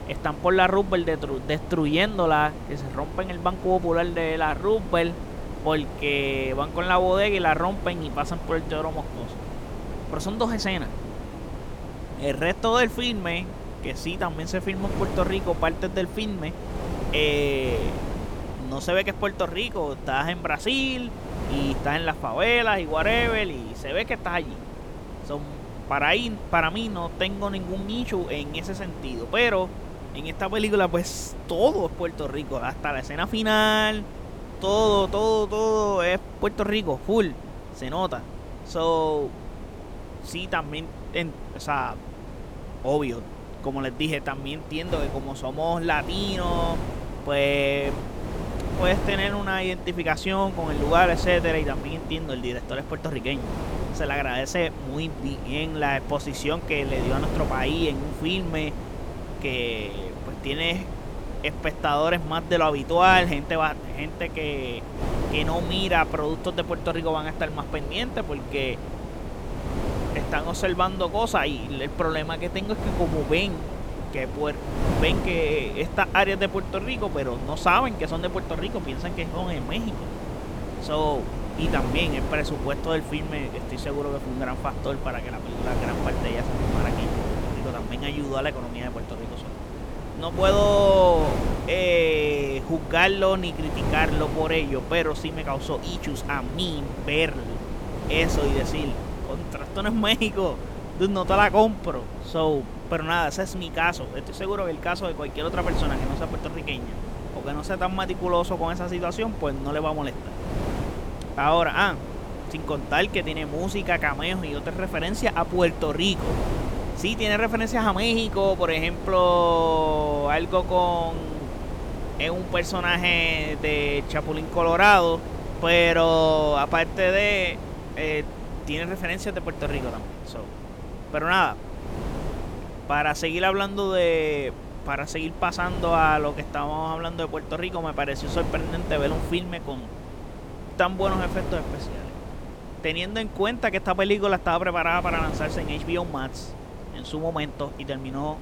Están por la Rubel destruyéndola. Que se rompen el Banco Popular de la Rubel. Porque van con la bodega y la rompen. Y pasan por el Teodoro Moscoso. Pero son dos escenas. El resto del filme. Que sí, también se filmó en Puerto Rico. Partes del filme. eh, No se ve que es Puerto Rico. Estás en Brasil. Y estás en las favelas. Y whatever. Y se ve que estás allí. para Para mí no tengo ningún issue en ese sentido. Pero. En esta película pues todo es Puerto Rico. Hasta la escena final. Todo, todo, todo es Puerto Rico. Full. Se nota. So. Sí, también. En, o sea, obvio. Como les dije, también entiendo que como somos latinos, pues... Puedes tener una identificación con el lugar, etc. Y también entiendo, el director es puertorriqueño. Se le agradece muy bien la exposición que le dio a nuestro país en un filme. Que pues tiene espectadores más de lo habitual, gente, va, gente que, que no mira productos de Puerto Rico van a estar más pendientes porque están observando cosas. Y el problema que tengo es que, como ven, que por, ven que estas áreas es de Puerto Rico, pero no saben que son de Puerto Rico, piensan que son en México. So, y también el presupuesto del filme, estoy seguro que fue un gran factor para que la película gran parte ya se filmara aquí mismo en Puerto Rico. También ayudó a la economía de Puerto Rico. So, no puedo eh, juzgarlo ni criticarlo por ello, pero sí me causó issues a mí ver eso y decir, no es México, no te la compro. So, pero nada, ese es mi caso. Estoy seguro que el caso de cualquier otra persona que no sea puertorriqueña o que no sea tan meticuloso con esa situación, pues no le va a molestar. Ahora, ah, sin contar que tiene música, cameos y otras referencias a Puerto Rico. Sí, tiene referencias a México, por ejemplo, algo con. Es un personaje de Chapulín Colorado, pero aparte de. eh, Tiene referencias de Puerto Rico también, so. Pero nada, para seguir hablando de. Para seguir pasando a lo que estábamos hablando de Puerto Rico, me pareció sorprendente ver un filme con tan buenos efectos especiales. Teniendo en cuenta que esta película estaba preparada para lanzarse en HBO Max en su momento y terminó